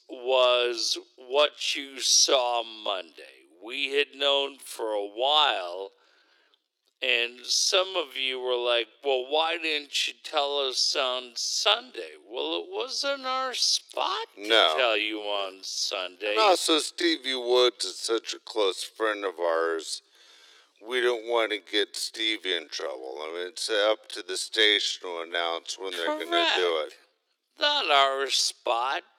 was what you saw Monday. We had known for a while. And some of you were like, "Well, why didn't you tell us on Sunday?" Well, it wasn't our spot to no. tell you on Sunday. And also, Stevie Woods is such a close friend of ours; we don't want to get Stevie in trouble. I mean, it's up to the station to announce when Correct. they're going to do it. Not our spot,